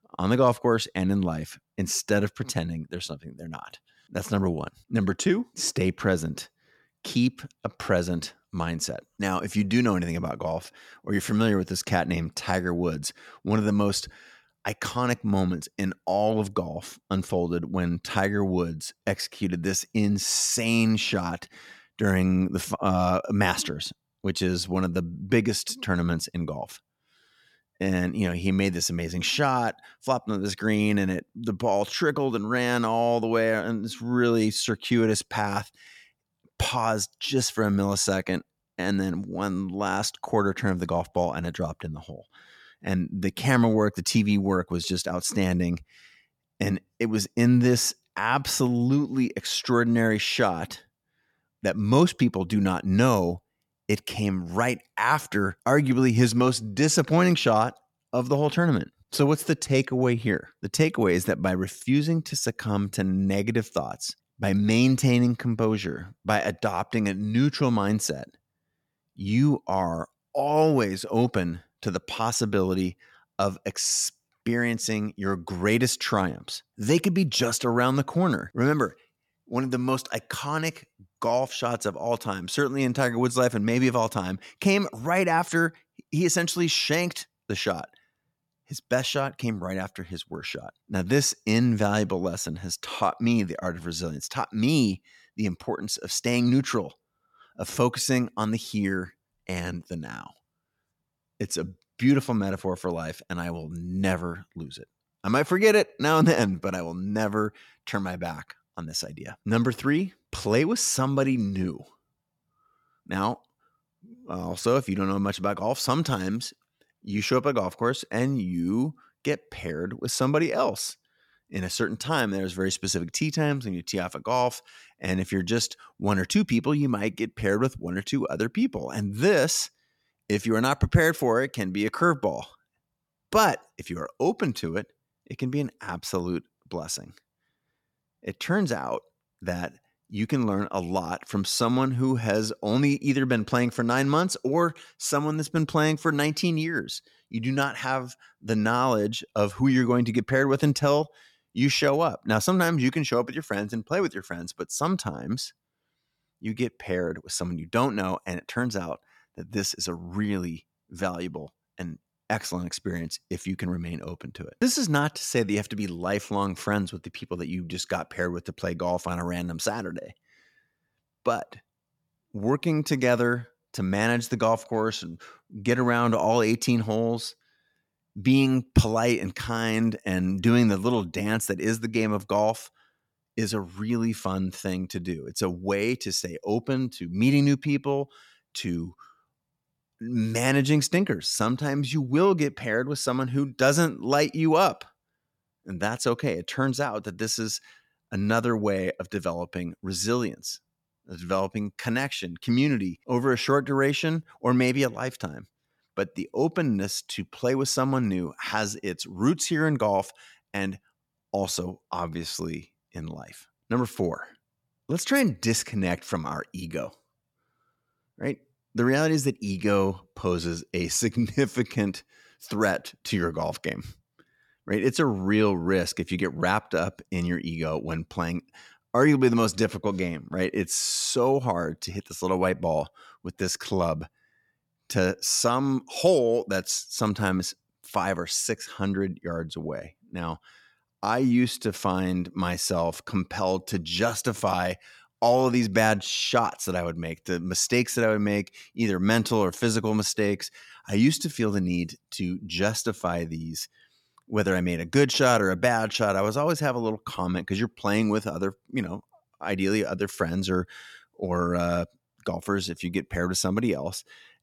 on the golf course and in life instead of pretending there's something they're not. That's number one. Number two, stay present. Keep a present mindset. Now if you do know anything about golf or you're familiar with this cat named Tiger Woods, one of the most iconic moments in all of golf unfolded when Tiger Woods executed this insane shot during the uh, Masters which is one of the biggest tournaments in golf. And you know, he made this amazing shot, flopped on this green and it the ball trickled and ran all the way in this really circuitous path, paused just for a millisecond and then one last quarter turn of the golf ball and it dropped in the hole. And the camera work, the TV work was just outstanding and it was in this absolutely extraordinary shot. That most people do not know, it came right after arguably his most disappointing shot of the whole tournament. So, what's the takeaway here? The takeaway is that by refusing to succumb to negative thoughts, by maintaining composure, by adopting a neutral mindset, you are always open to the possibility of experiencing your greatest triumphs. They could be just around the corner. Remember, one of the most iconic. Golf shots of all time, certainly in Tiger Woods' life and maybe of all time, came right after he essentially shanked the shot. His best shot came right after his worst shot. Now, this invaluable lesson has taught me the art of resilience, taught me the importance of staying neutral, of focusing on the here and the now. It's a beautiful metaphor for life, and I will never lose it. I might forget it now and then, but I will never turn my back. On this idea number three play with somebody new now also if you don't know much about golf sometimes you show up at a golf course and you get paired with somebody else in a certain time there's very specific tee times and you tee off at of golf and if you're just one or two people you might get paired with one or two other people and this if you are not prepared for it can be a curveball but if you are open to it it can be an absolute blessing it turns out that you can learn a lot from someone who has only either been playing for nine months or someone that's been playing for 19 years. You do not have the knowledge of who you're going to get paired with until you show up. Now, sometimes you can show up with your friends and play with your friends, but sometimes you get paired with someone you don't know. And it turns out that this is a really valuable and Excellent experience if you can remain open to it. This is not to say that you have to be lifelong friends with the people that you just got paired with to play golf on a random Saturday, but working together to manage the golf course and get around all 18 holes, being polite and kind and doing the little dance that is the game of golf is a really fun thing to do. It's a way to stay open to meeting new people, to Managing stinkers. Sometimes you will get paired with someone who doesn't light you up. And that's okay. It turns out that this is another way of developing resilience, of developing connection, community over a short duration or maybe a lifetime. But the openness to play with someone new has its roots here in golf and also obviously in life. Number four, let's try and disconnect from our ego, right? The reality is that ego poses a significant threat to your golf game, right? It's a real risk if you get wrapped up in your ego when playing arguably the most difficult game, right? It's so hard to hit this little white ball with this club to some hole that's sometimes five or 600 yards away. Now, I used to find myself compelled to justify. All of these bad shots that I would make, the mistakes that I would make, either mental or physical mistakes, I used to feel the need to justify these. Whether I made a good shot or a bad shot, I was always have a little comment because you're playing with other, you know, ideally other friends or or uh, golfers. If you get paired with somebody else,